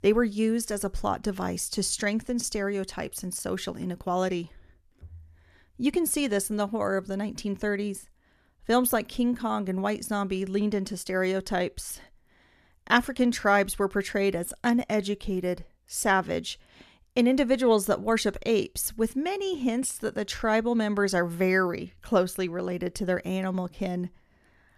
They were used as a plot device to strengthen stereotypes and social inequality. You can see this in the horror of the 1930s. Films like King Kong and White Zombie leaned into stereotypes. African tribes were portrayed as uneducated, savage, and individuals that worship apes, with many hints that the tribal members are very closely related to their animal kin.